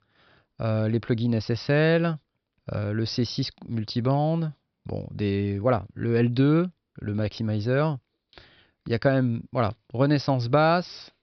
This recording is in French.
les plugins SSL, euh, le C6 multiband bon des, voilà le L2 le maximizer il y a quand même voilà renaissance basse